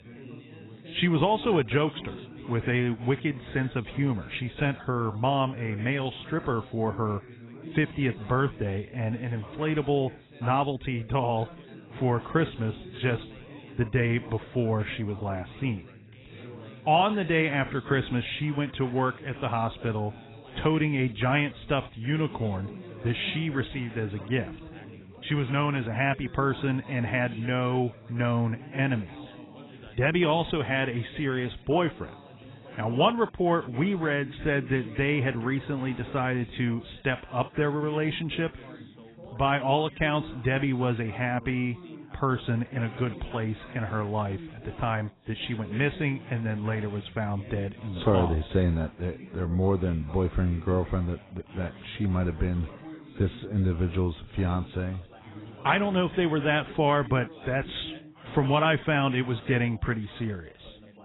She was also a jokester with a wicked sense of humor. She sent her mom a male stripper for her 50th birthday and an inflatable novelty doll for Christmas just the day before she was last seen. On the day after Christmas, she went to work at the hospital toting a giant stuffed unicorn. That she received as a gift, she was known as a happy person and had no known enemies. Debbie also had a serious boyfriend. Now, one report we read said that they had recently decided to step up their relationship. By all accounts, Debbie was a happy person in a good place in her life at the time that she went missing, and then later was found dead in the. Sorry, they're saying that they're, they're more than boyfriend and girlfriend. That that, that she might have been. This individual's fiance? I don't know if they were that far, but that's from what I found, it was getting pretty serious.